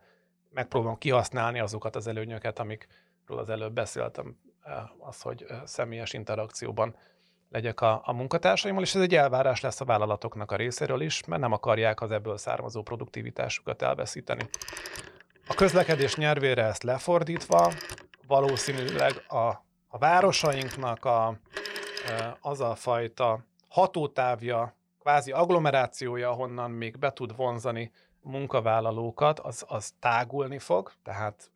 megpróbálom kihasználni azokat az előnyöket, amikről az előbb beszéltem, az, hogy személyes interakcióban legyek a, a munkatársaimmal, és ez egy elvárás lesz a vállalatoknak a részéről is, mert nem akarják az ebből származó produktivitásukat elveszíteni. A közlekedés nyervére ezt lefordítva, valószínűleg a, a városainknak a, az a fajta hatótávja, kvázi agglomerációja, honnan még be tud vonzani munkavállalókat, az, az tágulni fog, tehát